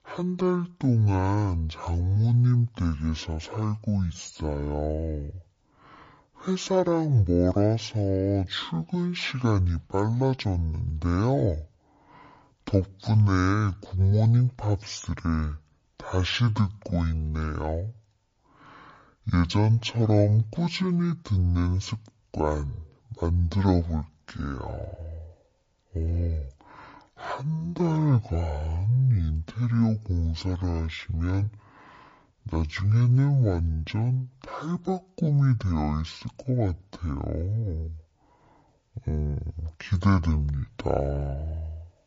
한달 동안 장모님 댁에서 살고 있어요. 회사랑 멀어서 출근 시간이 빨라졌는데요. 덕분에 굿모닝 팝스를 다시 듣고 있네요. 예전처럼 꾸준히 듣는 습관 만들어 볼게요. 어, 한 달간 인테리어 공사를 하시면 나중에는 완전 탈바꿈이 되어 있을 것 같아요. 음 기대됩니다.